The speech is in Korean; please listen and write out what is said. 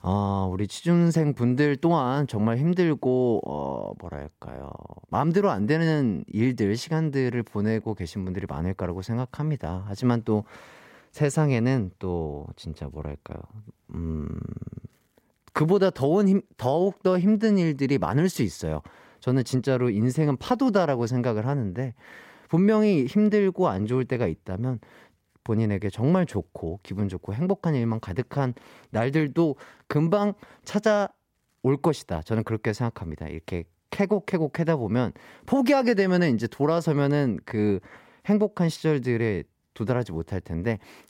어, 우리 취준생 분들 또한 정말 힘들고 어, 뭐랄까요 마음대로 안 되는 일들 시간들을 보내고 계신 분들이 많을 거라고 생각합니다 하지만 또 세상에는 또 진짜 뭐랄까요 음... 그보다 더욱더 더 힘든 일들이 많을 수 있어요. 저는 진짜로 인생은 파도다라고 생각을 하는데 분명히 힘들고 안 좋을 때가 있다면 본인에게 정말 좋고 기분 좋고 행복한 일만 가득한 날들도 금방 찾아올 것이다. 저는 그렇게 생각합니다. 이렇게 쾌곡 캐곡 쾌곡 해다 보면 포기하게 되면 이제 돌아서면은 그 행복한 시절들에 도달하지 못할 텐데